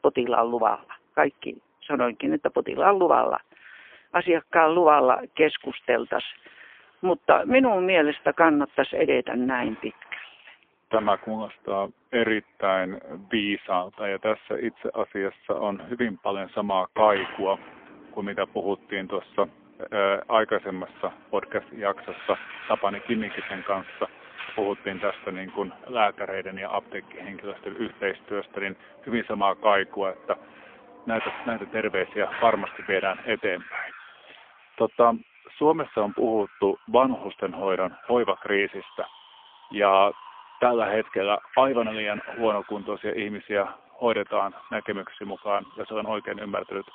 potilaan luvalla, kaikki. Sanoinkin, että potilaan luvalla, asiakkaan luvalla keskusteltaisiin, mutta minun mielestä kannattaisi edetä näin pitkälle. Tämä kuulostaa erittäin viisaalta ja tässä itse asiassa on hyvin paljon samaa kaikua kuin mitä puhuttiin tuossa aikaisemmassa podcast-jaksossa Tapani Kimikisen kanssa ja puhuttiin tästä niin kuin lääkäreiden ja apteekkihenkilöstön yhteistyöstä, niin hyvin samaa kaikua, että Näitä, näitä, terveisiä varmasti viedään eteenpäin. Totta, Suomessa on puhuttu vanhustenhoidon hoivakriisistä ja tällä hetkellä aivan liian huonokuntoisia ihmisiä hoidetaan näkemyksiä mukaan, jos olen oikein ymmärtänyt,